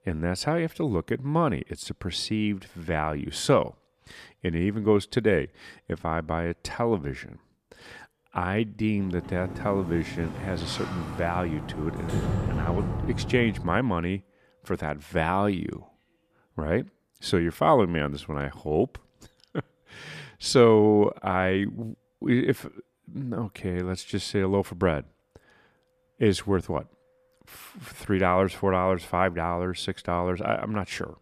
And that's how you have to look at money. It's a perceived value. So, and it even goes today if I buy a television, I deem that that television has a certain value to it and, and I will exchange my money for that value. Right? So you're following me on this one, I hope. so, I, if, Okay, let's just say a loaf of bread is worth what? $3, $4, $5, $6. I'm not sure.